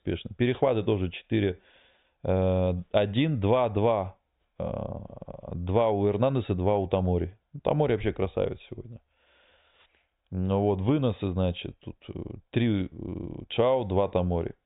Перехваты тоже 4. 1, 2, 2. Два у Эрнандеса, два у Тамори. Тамори вообще красавец сегодня. Ну вот, выносы, значит, тут три Чао, два Тамори.